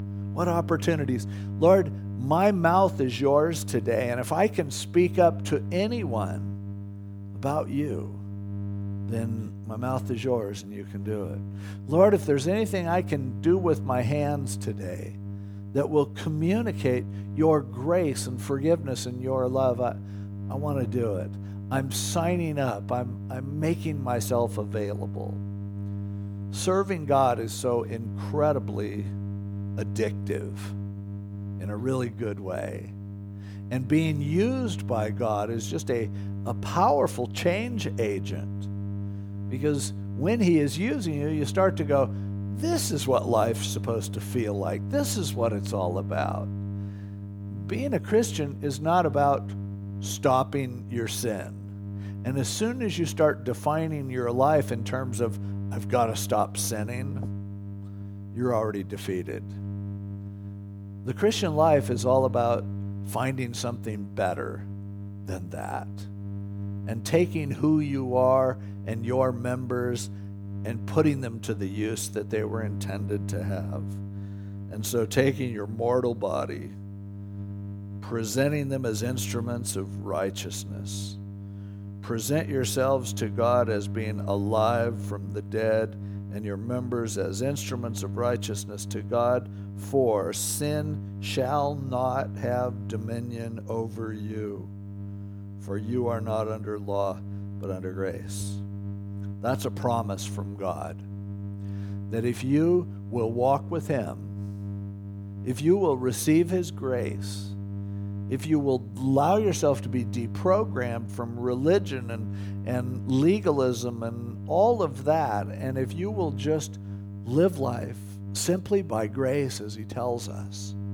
What opportunities? Lord, my mouth is yours today. And if I can speak up to anyone, about you then my mouth is yours and you can do it lord if there's anything i can do with my hands today that will communicate your grace and forgiveness and your love i, I want to do it i'm signing up i'm i'm making myself available serving god is so incredibly addictive in a really good way and being used by god is just a a powerful change agent. Because when he is using you, you start to go, this is what life's supposed to feel like. This is what it's all about. Being a Christian is not about stopping your sin. And as soon as you start defining your life in terms of, I've got to stop sinning, you're already defeated. The Christian life is all about finding something better than that. And taking who you are and your members and putting them to the use that they were intended to have. And so, taking your mortal body, presenting them as instruments of righteousness. Present yourselves to God as being alive from the dead, and your members as instruments of righteousness to God, for sin shall not have dominion over you. For you are not under law, but under grace. That's a promise from God. That if you will walk with Him, if you will receive His grace, if you will allow yourself to be deprogrammed from religion and, and legalism and all of that, and if you will just live life simply by grace, as He tells us,